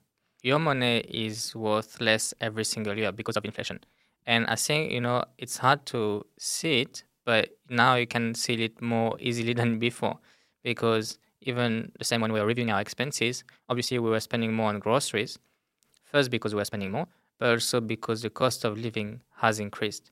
Your money is worth less every single year because of inflation. And I think, you know, it's hard to see it, but now you can see it more easily than before. Because even the same when we we're reviewing our expenses, obviously we were spending more on groceries. First because we were spending more, but also because the cost of living has increased.